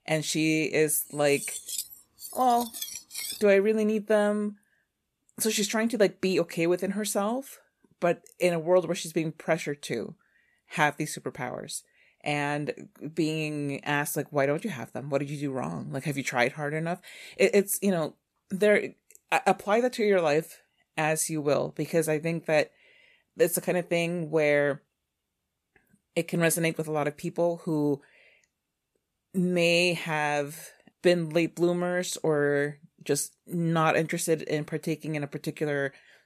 and she is like well do i really need them so she's trying to like be okay within herself but in a world where she's being pressured to have these superpowers and being asked like why don't you have them what did you do wrong like have you tried hard enough it, it's you know there uh, apply that to your life as you will because i think that it's the kind of thing where it can resonate with a lot of people who May have been late bloomers or just not interested in partaking in a particular